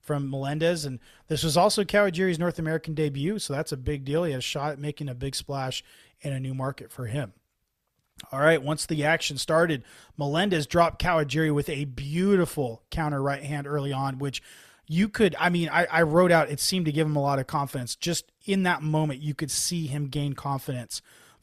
from Melendez. And this was also Kawajiri's North American debut. So that's a big deal. He had a shot at making a big splash in a new market for him. All right. Once the action started, Melendez dropped Kawajiri with a beautiful counter right hand early on, which. You could, I mean, I, I wrote out. It seemed to give him a lot of confidence just in that moment. You could see him gain confidence